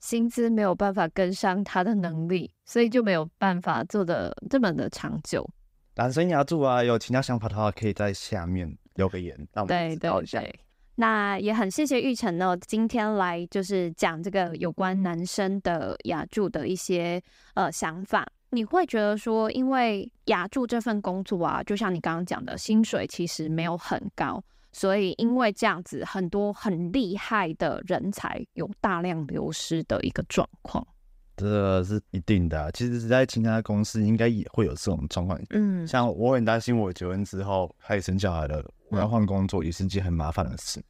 薪资没有办法跟上他的能力，所以就没有办法做的这么的长久。男生牙柱啊，有其他想法的话，可以在下面留个言，让我们知道下。对对对那也很谢谢玉成呢，今天来就是讲这个有关男生的雅筑的一些、嗯、呃想法。你会觉得说，因为雅筑这份工作啊，就像你刚刚讲的，薪水其实没有很高，所以因为这样子，很多很厉害的人才有大量流失的一个状况。这是一定的、啊，其实，在其他公司应该也会有这种状况。嗯，像我很担心，我结婚之后孩子生小孩了，我要换工作也是一件很麻烦的事